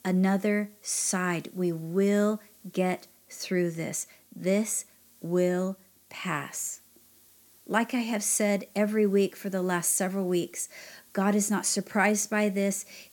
Another side. We will get through this. This will pass. Like I have said every week for the last several weeks, God is not surprised by this.